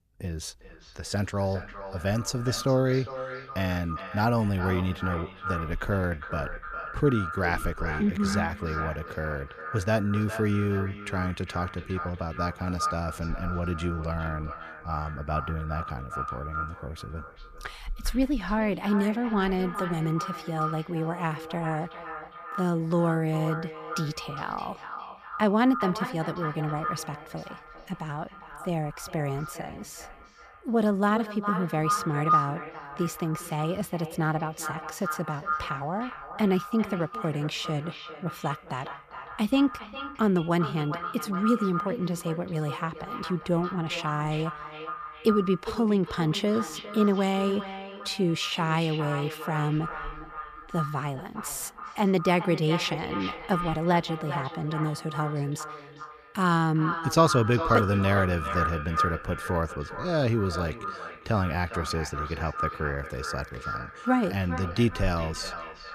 is the central events of the story and not only where you need to know that it occurred, but pretty graphically mm-hmm. exactly what occurred. Was that new for you, trying to talk to people about that kind of stuff? And, and what did you learn um, about doing that kind of reporting in the course of it? It's really hard. I never wanted the women to feel like we were after the lurid detail. I wanted them to feel that we were going to write respectfully about their experiences. What a lot of people who are very smart about these things say is that it's not about sex. It's about power. And I think the reporting should reflect that. I think, on the one hand, it's really important to say what really happened. You don't want to shy. It would be pulling punches in a way to shy away from the violence and the degradation of what allegedly happened in those hotel rooms. Um, it's also a big part but, of the narrative that had been sort of put forth was, yeah, he was like, Telling actresses that he could help their career if they slept with him. Right. And the details